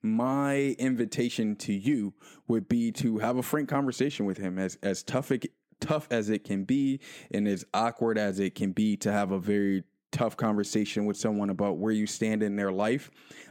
My invitation to you would be to have a frank conversation with him, as as tough tough as it can be, and as awkward as it can be, to have a very Tough conversation with someone about where you stand in their life.